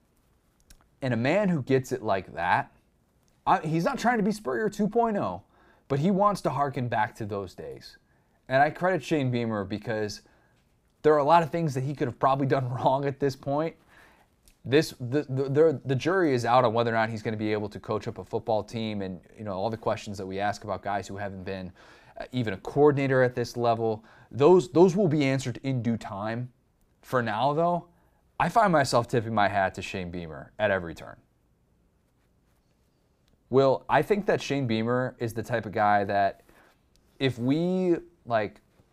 and a man who gets it like that. He's not trying to be Spurrier 2.0, but he wants to hearken back to those days. And I credit Shane Beamer because there are a lot of things that he could have probably done wrong at this point. This, the, the, the jury is out on whether or not he's going to be able to coach up a football team and you know, all the questions that we ask about guys who haven't been even a coordinator at this level. Those, those will be answered in due time. For now, though, I find myself tipping my hat to Shane Beamer at every turn. Will, I think that Shane Beamer is the type of guy that if we, like,